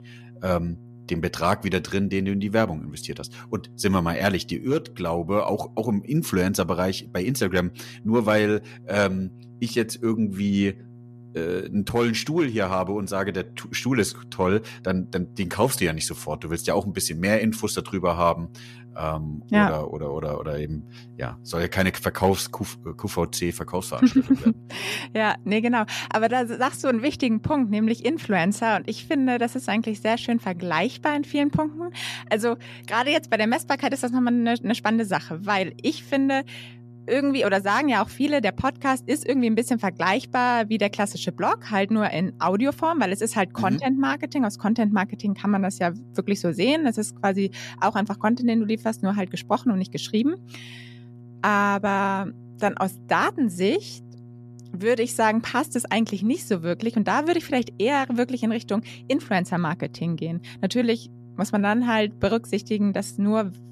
den Betrag wieder drin, den du in die Werbung investiert hast. Und sind wir mal ehrlich, die irrt glaube auch auch im Influencer-Bereich bei Instagram nur weil ähm, ich jetzt irgendwie äh, einen tollen Stuhl hier habe und sage, der T- Stuhl ist toll, dann, dann den kaufst du ja nicht sofort. Du willst ja auch ein bisschen mehr Infos darüber haben. Ähm, ja. oder, oder, oder, oder eben, ja, soll ja keine Verkaufs-QVC-Verkaufsveranstaltung werden. Ja, nee, genau. Aber da sagst du einen wichtigen Punkt, nämlich Influencer. Und ich finde, das ist eigentlich sehr schön vergleichbar in vielen Punkten. Also gerade jetzt bei der Messbarkeit ist das nochmal eine spannende Sache, weil ich finde irgendwie oder sagen ja auch viele, der Podcast ist irgendwie ein bisschen vergleichbar wie der klassische Blog, halt nur in Audioform, weil es ist halt Content Marketing. Mhm. Aus Content Marketing kann man das ja wirklich so sehen. Das ist quasi auch einfach Content, den du lieferst, nur halt gesprochen und nicht geschrieben. Aber dann aus Datensicht würde ich sagen, passt es eigentlich nicht so wirklich. Und da würde ich vielleicht eher wirklich in Richtung Influencer Marketing gehen. Natürlich muss man dann halt berücksichtigen, dass nur